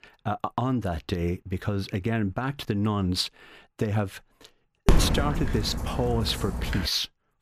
uh, on that day. Because again, back to the nuns, they have started this pause for peace